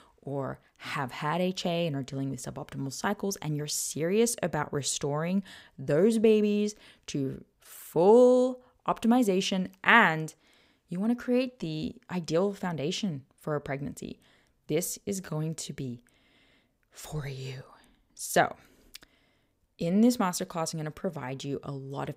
Or have had HA and are dealing with suboptimal cycles, and you're serious about restoring those babies to full optimization, and you want to create the ideal foundation for a pregnancy, this is going to be for you. So, in this masterclass, I'm going to provide you a lot